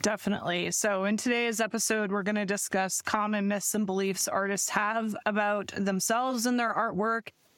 Definitely. So, in today's episode, we're going to discuss common myths and beliefs artists have about themselves and their artwork,